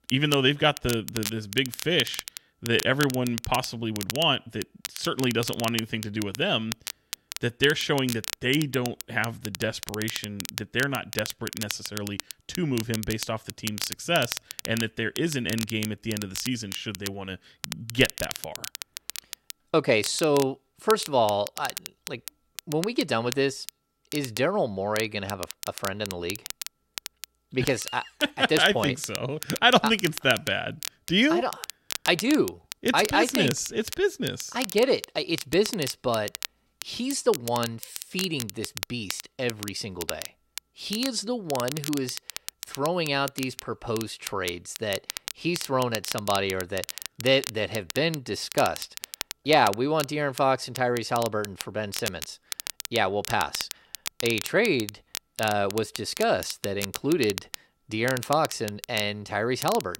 even though they've got the, the this big fish that everyone possibly would want, that certainly doesn't want anything to do with them, that they're showing that they don't have the desperation, that they're not desperate necessarily to move him based off the team's success, and that there is an end game at the end of the season should they want to get that far. Okay, so first of all, I, like when we get done with this, is Daryl Morey going to have a, a friend in the league? Because I, at this point. I think so. I don't I, think it's that bad. Do you? I don't. I do. It's I, business. I think, it's business. I get it. It's business, but he's the one feeding this beast every single day. He is the one who is throwing out these proposed trades that he's thrown at somebody or that, that, that have been discussed. Yeah, we want De'Aaron Fox and Tyrese Halliburton for Ben Simmons. Yeah, we'll pass. A trade uh, was discussed that included. De'Aaron Fox and, and Tyrese